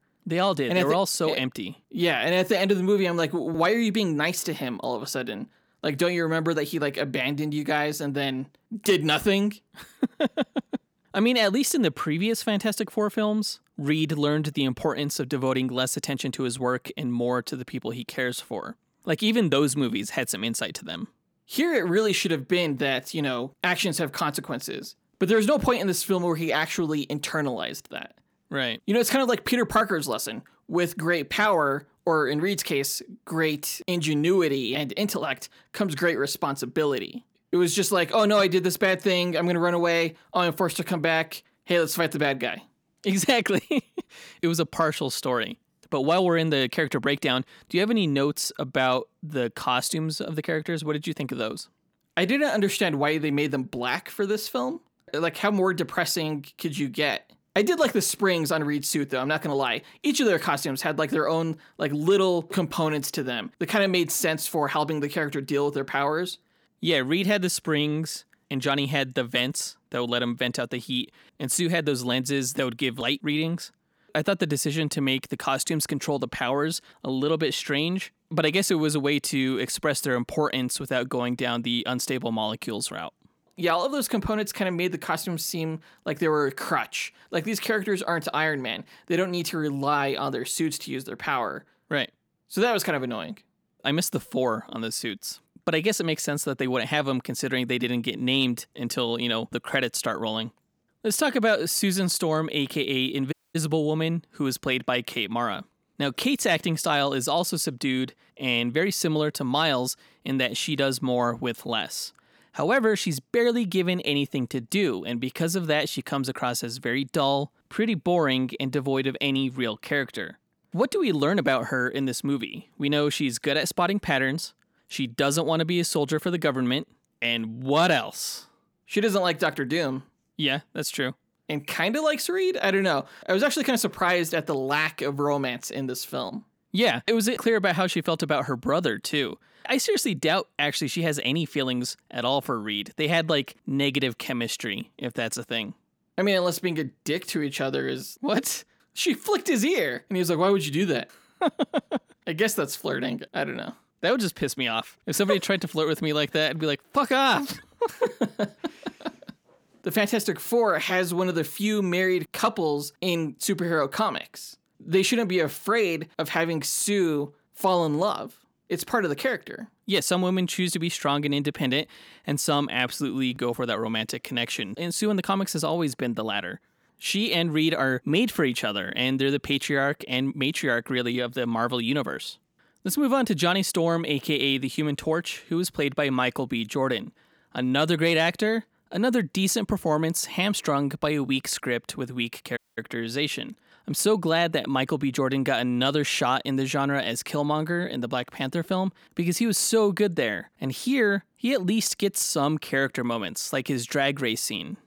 They all did. And they the, were all so it, empty. Yeah, and at the end of the movie, I'm like, why are you being nice to him all of a sudden? Like, don't you remember that he like abandoned you guys and then did nothing? I mean, at least in the previous Fantastic Four films. Reed learned the importance of devoting less attention to his work and more to the people he cares for. Like, even those movies had some insight to them. Here, it really should have been that, you know, actions have consequences. But there's no point in this film where he actually internalized that. Right. You know, it's kind of like Peter Parker's lesson with great power, or in Reed's case, great ingenuity and intellect, comes great responsibility. It was just like, oh no, I did this bad thing. I'm going to run away. Oh, I'm forced to come back. Hey, let's fight the bad guy exactly it was a partial story but while we're in the character breakdown do you have any notes about the costumes of the characters what did you think of those i didn't understand why they made them black for this film like how more depressing could you get i did like the springs on reed's suit though i'm not gonna lie each of their costumes had like their own like little components to them that kind of made sense for helping the character deal with their powers yeah reed had the springs and Johnny had the vents that would let him vent out the heat, and Sue had those lenses that would give light readings. I thought the decision to make the costumes control the powers a little bit strange, but I guess it was a way to express their importance without going down the unstable molecules route. Yeah, all of those components kind of made the costumes seem like they were a crutch. Like these characters aren't Iron Man, they don't need to rely on their suits to use their power. Right. So that was kind of annoying. I missed the four on the suits. But I guess it makes sense that they wouldn't have them considering they didn't get named until, you know, the credits start rolling. Let's talk about Susan Storm, aka Invisible Woman, who is played by Kate Mara. Now, Kate's acting style is also subdued and very similar to Miles in that she does more with less. However, she's barely given anything to do, and because of that, she comes across as very dull, pretty boring, and devoid of any real character. What do we learn about her in this movie? We know she's good at spotting patterns. She doesn't want to be a soldier for the government. And what else? She doesn't like Dr. Doom. Yeah, that's true. And kind of likes Reed? I don't know. I was actually kind of surprised at the lack of romance in this film. Yeah, it was clear about how she felt about her brother, too. I seriously doubt, actually, she has any feelings at all for Reed. They had, like, negative chemistry, if that's a thing. I mean, unless being a dick to each other is. What? She flicked his ear, and he was like, why would you do that? I guess that's flirting. I don't know that would just piss me off if somebody tried to flirt with me like that i'd be like fuck off the fantastic four has one of the few married couples in superhero comics they shouldn't be afraid of having sue fall in love it's part of the character yes yeah, some women choose to be strong and independent and some absolutely go for that romantic connection and sue in the comics has always been the latter she and reed are made for each other and they're the patriarch and matriarch really of the marvel universe Let's move on to Johnny Storm, aka The Human Torch, who was played by Michael B. Jordan. Another great actor, another decent performance hamstrung by a weak script with weak characterization. I'm so glad that Michael B. Jordan got another shot in the genre as Killmonger in the Black Panther film because he was so good there. And here, he at least gets some character moments, like his drag race scene.